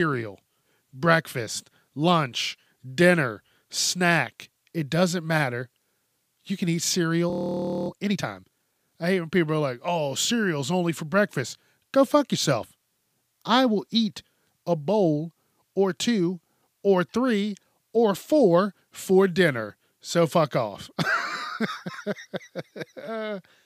breakfast lunch dinner snack it doesn't matter you can eat cereal anytime i hate when people are like oh cereals only for breakfast go fuck yourself i will eat a bowl or two or three or four for dinner. So fuck off.